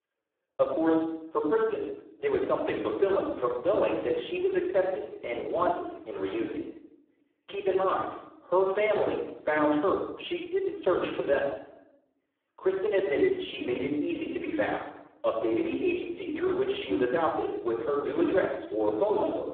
Of course, for Kristen, there was something fulfilling from knowing that she was accepted and wanted in reunion. Keep in mind, her family found her. She didn't search for them. Kristen admitted she made it easy to be found, updating the agency through which she was adopted with her new address or phone number